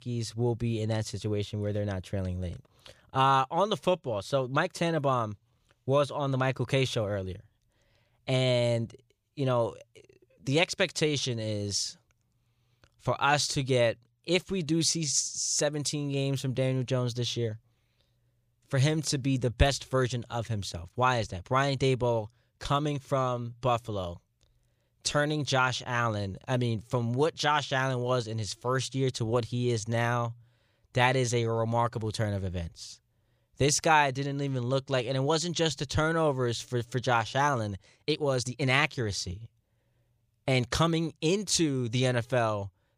will be in that situation where they're not trailing late. Uh, on the football, so Mike Tannebaum was on the Michael K. Show earlier. And, you know, the expectation is for us to get, if we do see 17 games from Daniel Jones this year, for him to be the best version of himself. Why is that? Brian Dayball coming from Buffalo, turning Josh Allen, I mean, from what Josh Allen was in his first year to what he is now, that is a remarkable turn of events. This guy didn't even look like, and it wasn't just the turnovers for, for Josh Allen. It was the inaccuracy. And coming into the NFL,